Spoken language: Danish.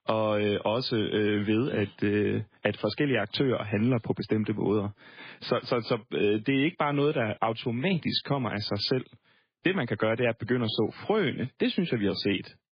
og øh, også øh, ved, at, øh, at forskellige aktører handler på bestemte måder. Så, så, så øh, det er ikke bare noget, der automatisk kommer af sig selv. Det, man kan gøre, det er at begynde at så frøene. Det synes jeg, vi har set